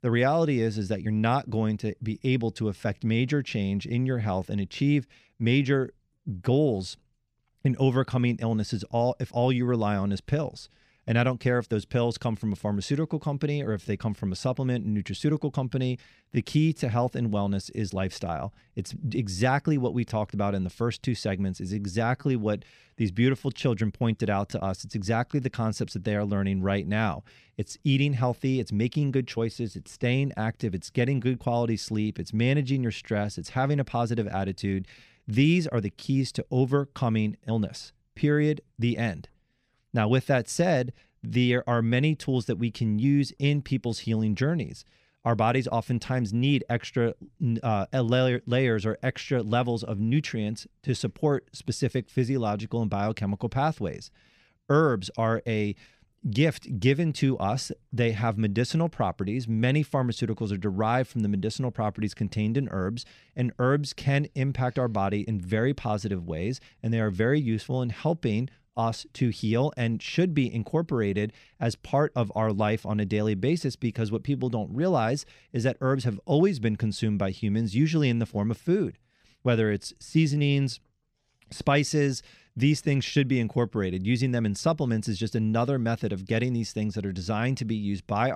the reality is is that you're not going to be able to affect major change in your health and achieve major goals in overcoming illnesses all if all you rely on is pills and I don't care if those pills come from a pharmaceutical company or if they come from a supplement and nutraceutical company. The key to health and wellness is lifestyle. It's exactly what we talked about in the first two segments, is exactly what these beautiful children pointed out to us. It's exactly the concepts that they are learning right now. It's eating healthy, it's making good choices, it's staying active, it's getting good quality sleep, it's managing your stress, it's having a positive attitude. These are the keys to overcoming illness. Period, the end. Now, with that said, there are many tools that we can use in people's healing journeys. Our bodies oftentimes need extra uh, layers or extra levels of nutrients to support specific physiological and biochemical pathways. Herbs are a Gift given to us. They have medicinal properties. Many pharmaceuticals are derived from the medicinal properties contained in herbs, and herbs can impact our body in very positive ways. And they are very useful in helping us to heal and should be incorporated as part of our life on a daily basis. Because what people don't realize is that herbs have always been consumed by humans, usually in the form of food, whether it's seasonings, spices these things should be incorporated using them in supplements is just another method of getting these things that are designed to be used by